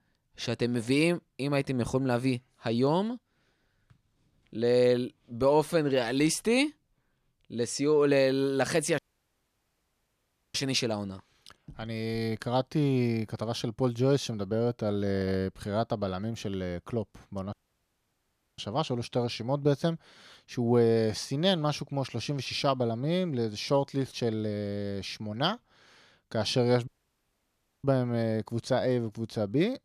שאתם מביאים, אם הייתם יכולים להביא היום, ל... באופן ריאליסטי, לסיור... ל... לחצי השני של העונה. אני קראתי כתבה של פול ג'ויס שמדברת על בחירת הבלמים של קלופ בעונה שעברה, שעברו שתי רשימות בעצם, שהוא סינן משהו כמו 36 בלמים לאיזה שורט ליסט של שמונה, כאשר יש בהם קבוצה A וקבוצה B.